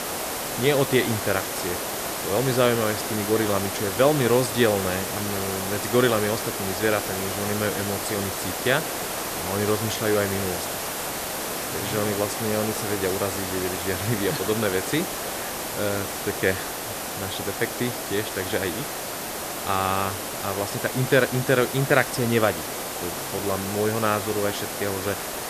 Mm. Nie o tie interakcie. To je veľmi zaujímavé s tými gorilami, čo je veľmi rozdielne medzi gorilami a ostatnými zvieratami, že oni majú emócie, oni cítia a oni rozmýšľajú aj minulosti. Mm. Takže oni vlastne oni sa vedia uraziť, vedia byť žiarliví a podobné veci. Uh, to je také naše defekty tiež, takže aj ich. A, a vlastne tá inter, inter, interakcia nevadí. Po, mm-hmm. Podľa môjho názoru aj všetkého, že